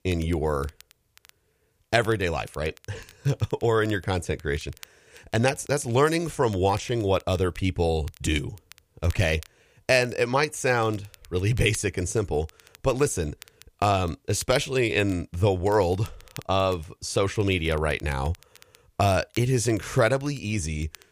in your everyday life right or in your content creation and that's that's learning from watching what other people do, okay? And it might sound really basic and simple, but listen, um, especially in the world of social media right now, uh, it is incredibly easy